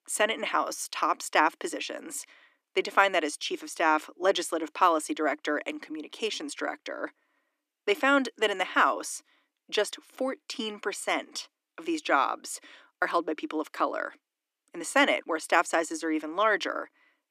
Senate and House top staff positions. They defined that as chief of staff, legislative policy director, and communications director. They found that in the House, just 14% of these jobs are held by people of color. In the Senate, where staff sizes are even larger,